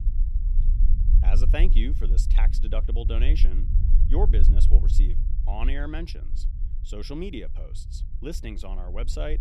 As a thank you for this tax deductible donation, your business will receive on air mentions social media posts, listings on our